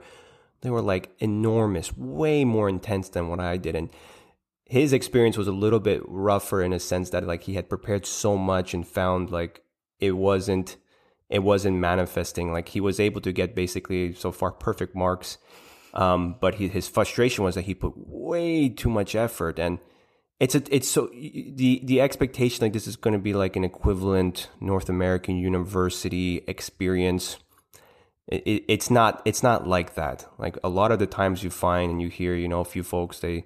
they were like enormous, way more intense than what I did, and his experience was a little bit rougher in a sense that like he had prepared so much and found like it wasn't, it wasn't manifesting. Like he was able to get basically so far perfect marks, um, but he, his frustration was that he put way too much effort, and it's a, it's so the the expectation like this is going to be like an equivalent North American university experience it's not it's not like that like a lot of the times you find and you hear you know a few folks they